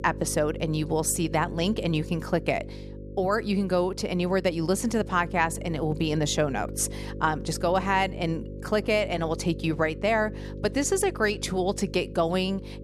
episode, and you will see that link, and you can click it, or you can go to anywhere that you listen to the podcast, and it will be in the show notes. Um, just go ahead and click it, and it will take you right there. But this is a great tool to get going